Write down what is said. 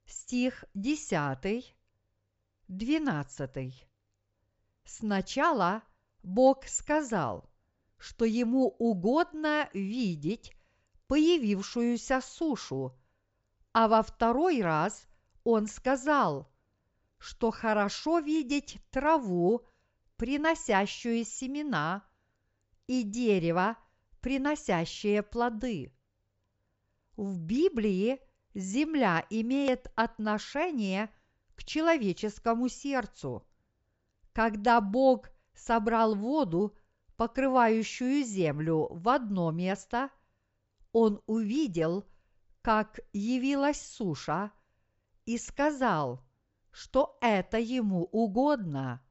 стих десятый, двенадцатый. Сначала Бог сказал, что ему угодно видеть появившуюся сушу, а во второй раз он сказал, что хорошо видеть траву, приносящую семена, и дерево, приносящее плоды. В Библии земля имеет отношение к человеческому сердцу. Когда Бог собрал воду, покрывающую землю в одно место, он увидел, как явилась суша, и сказал, что это ему угодно.